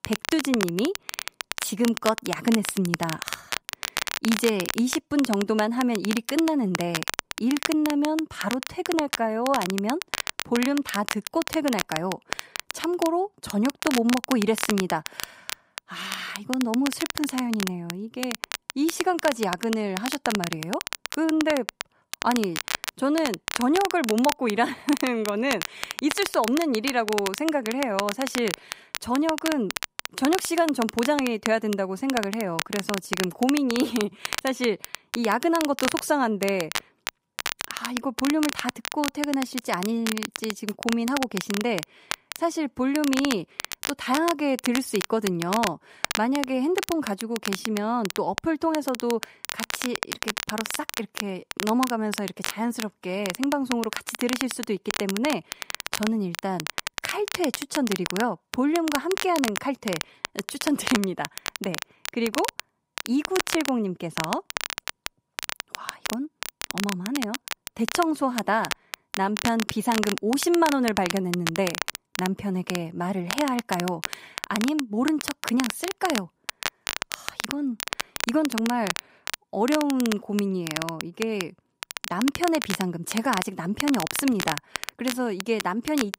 백두진 님이 지금껏 야근했습니다. 이제 20분 정도만 하면 일이 끝나는데, 일 끝나면 바로 퇴근할까요? 아니면, 볼륨 다 듣고 퇴근할까요 참고로 저녁도 못 먹고 일했습니다 아 이건 너무 슬픈 사연이네요 이게 이 시간까지 야근을 하셨단 말이에요 근데 아니 저는 저녁을 못 먹고 일하는 거는 있을 수 없는 일이라고 생각을 해요 사실 저녁은 저녁 시간 전 보장이 돼야 된다고 생각을 해요 그래서 지금 고민이 사실 이 야근한 것도 속상한데 아, 이거 볼륨을 다 듣고 퇴근하실지 아닐지 지금 고민하고 계신데 사실 볼륨이 또 다양하게 들을 수 있거든요. 만약에 핸드폰 가지고 계시면 또 어플 통해서도 같이 이렇게 바로 싹 이렇게 넘어가면서 이렇게 자연스럽게 생방송으로 같이 들으실 수도 있기 때문에 저는 일단 칼퇴 추천드리고요. 볼륨과 함께하는 칼퇴 추천드립니다. 네. 그리고 2970님께서 와, 이건 어마어마하네요. 대청소하다 남편 비상금 50만 원을 발견했는데 남편에게 말을 해야 할까요? 아님 모른 척 그냥 쓸까요? 하, 이건 이건 정말 어려운 고민이에요. 이게 남편의 비상금. 제가 아직 남편이 없습니다. 그래서 이게 남편이